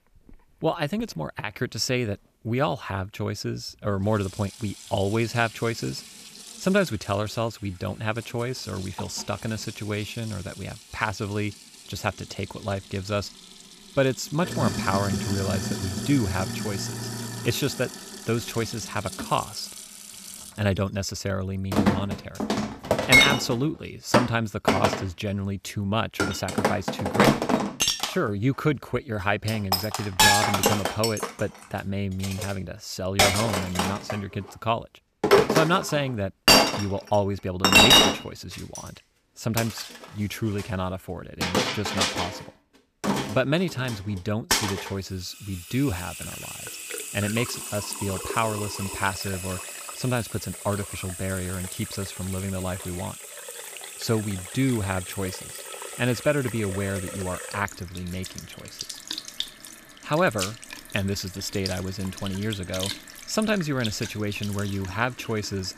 Well, I think it's more accurate to say that we all have choices, or more to the point, we always have choices. Sometimes we tell ourselves we don't have a choice, or we feel stuck in a situation, or that we have passively just have to take what life gives us. But it's much more empowering to realize that we do have choices. It's just that those choices have a cost. And I don't necessarily mean monetary. And absolutely, sometimes the cost is generally too much or the sacrifice too great. Sure, you could quit your high paying executive job and become a poet, but that may mean having to sell your home and not send your kids to college. So I'm not saying that you will always be able to make the choices you want. Sometimes you truly cannot afford it and it's just not possible. But many times we don't see the choices we do have in our lives, and it makes us feel powerless and passive, or sometimes puts an artificial barrier and keeps us from living the life we want. So we do have choices, and it's better to be aware that you are actively making choices. However, and this is the state I was in 20 years ago, sometimes you are in a situation where you have choices